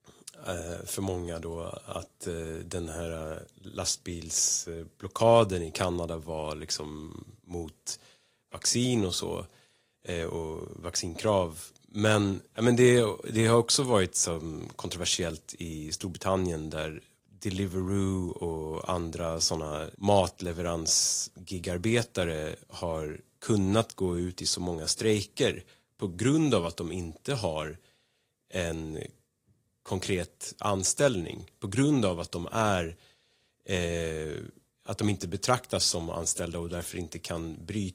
för många då att eh, den här lastbilsblockaden i Kanada var liksom mot vaccin och så eh, och vaccinkrav. Men, men det, det har också varit så kontroversiellt i Storbritannien där Deliveroo och andra matleverans har kunnat gå ut i så många strejker på grund av att de inte har en konkret anställning. På grund av att de, är, eh, att de inte betraktas som anställda och därför inte kan